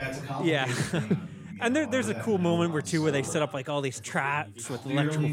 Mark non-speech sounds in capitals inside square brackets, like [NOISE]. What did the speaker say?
Yeah. [LAUGHS] and there, there's a cool moment where, too, where they set up like all these traps with electrical